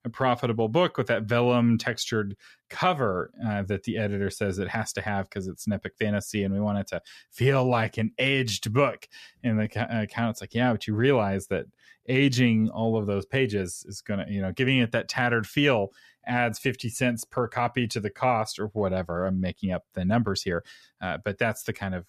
a profitable book with that vellum textured cover uh, that the editor says it has to have because it's an epic fantasy and we want it to feel like an aged book. And the ca- accountant's like, yeah, but you realize that aging all of those pages is going to, you know, giving it that tattered feel adds 50 cents per copy to the cost or whatever. I'm making up the numbers here, uh, but that's the kind of